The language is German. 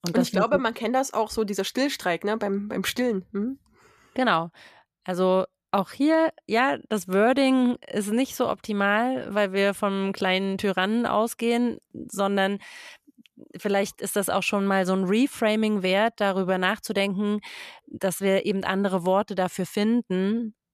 Und, und ich glaube, noch, man kennt das auch so, dieser Stillstreik, ne, beim, beim Stillen. Hm? Genau. Also auch hier, ja, das Wording ist nicht so optimal, weil wir vom kleinen Tyrannen ausgehen, sondern Vielleicht ist das auch schon mal so ein Reframing wert, darüber nachzudenken, dass wir eben andere Worte dafür finden,